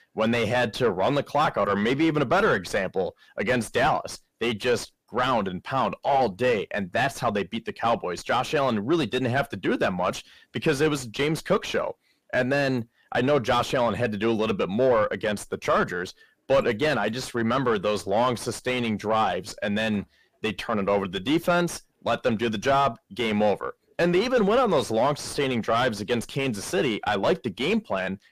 when they had to run the clock out, or maybe even a better example against Dallas. They just round and pound all day and that's how they beat the cowboys josh allen really didn't have to do that much because it was a james cook show and then i know josh allen had to do a little bit more against the chargers but again i just remember those long sustaining drives and then they turn it over to the defense let them do the job game over and they even went on those long sustaining drives against kansas city i like the game plan